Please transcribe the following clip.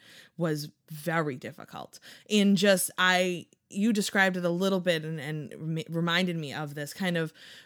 was very difficult in just i you described it a little bit and, and re- reminded me of this kind of